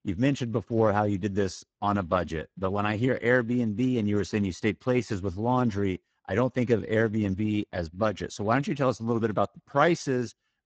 You've mentioned before how you did this on a budget, but when I hear Airbnb and you were saying you stayed places with laundry, I don't think of Airbnb as budget. So, why don't you tell us a little bit about the prices